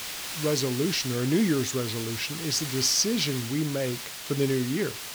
resolution or a New Year's resolution is a decision we make for the new year.